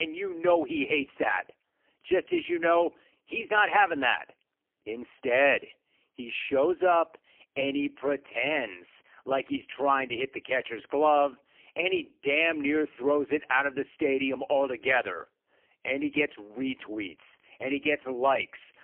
you know he hates that, just as you know. He's not having that. Instead, he shows up and he pretends like he's trying to hit the catcher's glove and he damn near throws it out of the stadium altogether. And he gets retweets and he gets likes